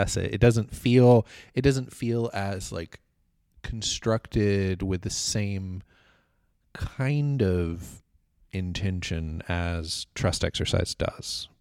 it. It doesn't feel, it doesn't feel as like constructed with the same kind of. Intention as trust exercise does,